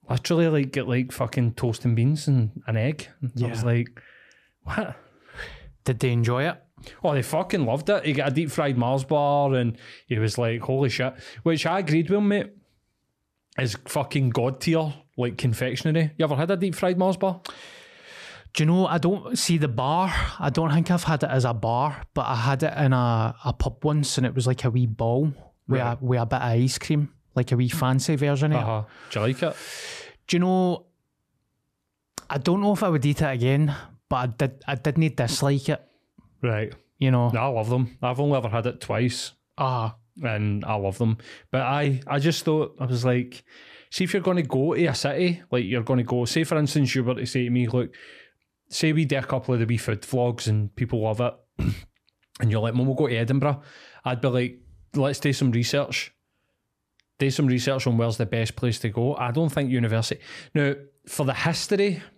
literally, like, get like fucking toast and beans and an egg. And yeah. I was like, what? Did they enjoy it? Oh, they fucking loved it. you got a deep fried Mars bar and he was like, holy shit. Which I agreed with mate, is fucking God tier, like confectionery. You ever had a deep fried Mars bar? Do you know? I don't see the bar. I don't think I've had it as a bar, but I had it in a, a pub once and it was like a wee ball. With, right. a, with a bit of ice cream like a wee fancy version uh-huh. of it do you like it do you know I don't know if I would eat it again but I did I to dislike it right you know no, I love them I've only ever had it twice ah uh-huh. and I love them but I I just thought I was like see if you're gonna go to a city like you're gonna go say for instance you were to say to me look say we did a couple of the wee food vlogs and people love it and you're like mum we'll go to Edinburgh I'd be like Let's do some research. Do some research on where's the best place to go. I don't think university. Now, for the history,